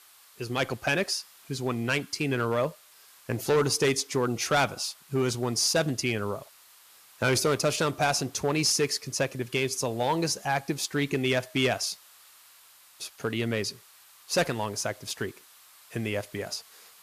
is Michael Penix, who's won 19 in a row. And Florida State's Jordan Travis, who has won 17 in a row. Now he's thrown a touchdown pass in 26 consecutive games. It's the longest active streak in the FBS. It's pretty amazing. Second longest active streak in the FBS.